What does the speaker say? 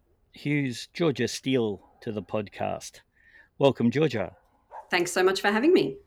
Hughes, Georgia Steele, to the podcast. Welcome, Georgia. Thanks so much for having me.